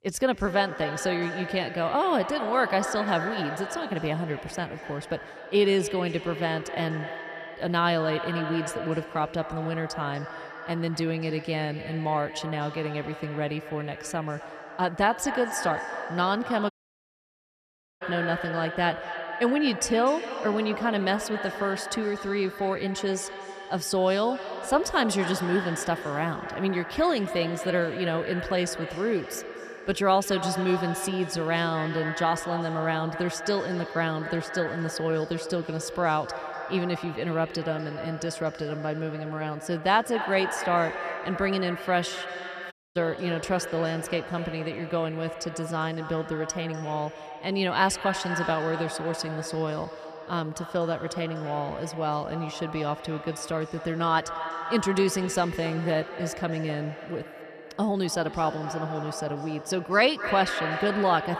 it's going to prevent things so you're, you can't go oh it didn't work i still have weeds it's not going to be 100% of course but it is going to prevent and annihilate any weeds that would have cropped up in the winter time and then doing it again in march and now getting everything ready for next summer uh, that's a good start non-chemical roundup no nothing like that and when you till or when you kind of mess with the first 2 or 3 or 4 inches of soil sometimes you're just moving stuff around i mean you're killing things that are you know in place with roots but you're also just moving seeds around and jostling them around they're still in the ground they're still in the soil they're still going to sprout even if you've interrupted them and, and disrupted them by moving them around so that's a great start and bringing in fresh fill dirt you know trust the landscape company that you're going with to design and build the retaining wall and you know ask questions about where they're sourcing the soil um, to fill that retaining wall as well and you should be off to a good start that they're not introducing something that is coming in with a whole new set of problems and a whole new set of weeds so great question good luck i